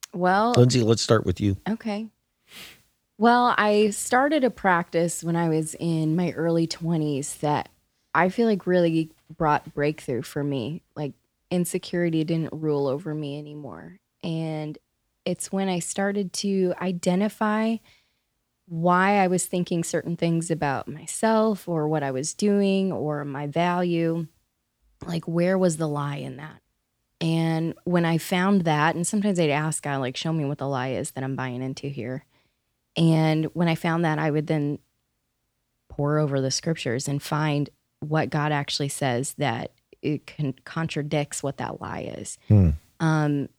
Well, Lindsay, let's start with you. Okay. Well, I started a practice when I was in my early 20s that I feel like really brought breakthrough for me. Like insecurity didn't rule over me anymore. And it's when I started to identify why i was thinking certain things about myself or what i was doing or my value like where was the lie in that and when i found that and sometimes they would ask god like show me what the lie is that i'm buying into here and when i found that i would then pour over the scriptures and find what god actually says that it can contradicts what that lie is hmm. um,